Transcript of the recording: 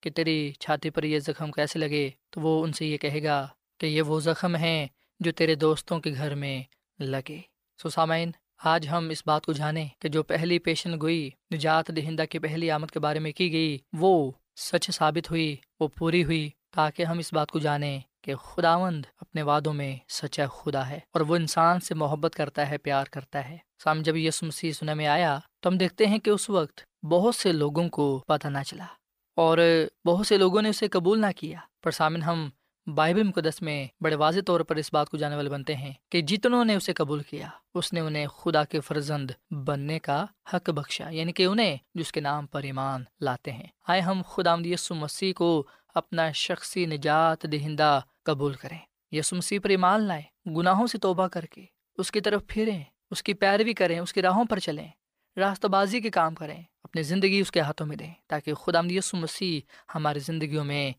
کہ تیری چھاتی پر یہ زخم کیسے لگے تو وہ ان سے یہ کہے گا کہ یہ وہ زخم ہیں جو تیرے دوستوں کے گھر میں لگے سو so, سامعین آج ہم اس بات کو جانیں کہ جو پہلی پیشن گوئی نجات دہندہ کی پہلی آمد کے بارے میں کی گئی وہ سچ ثابت ہوئی وہ پوری ہوئی تاکہ ہم اس بات کو جانیں کہ خداوند اپنے وعدوں میں سچا خدا ہے اور وہ انسان سے محبت کرتا ہے پیار کرتا ہے سام so, جب یہ سمسی سنا میں آیا تو ہم دیکھتے ہیں کہ اس وقت بہت سے لوگوں کو پتہ نہ چلا اور بہت سے لوگوں نے اسے قبول نہ کیا پر سامن ہم بائبل مقدس میں بڑے واضح طور پر اس بات کو جانے والے بنتے ہیں کہ جتنے نے اسے قبول کیا اس نے انہیں خدا کے فرزند بننے کا حق بخشا یعنی کہ انہیں جس کے نام پر ایمان لاتے ہیں آئے ہم خدا یسم مسیح کو اپنا شخصی نجات دہندہ قبول کریں مسیح پر ایمان لائیں گناہوں سے توبہ کر کے اس کی طرف پھریں اس کی پیروی کریں اس کی راہوں پر چلیں راستہ بازی کے کام کریں اپنی زندگی اس کے ہاتھوں میں دیں تاکہ خدا عمدی مسیح ہماری زندگیوں میں